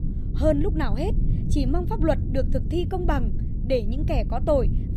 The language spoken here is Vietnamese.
hơn lúc nào hết chỉ mong pháp luật được thực thi công bằng để những kẻ có tội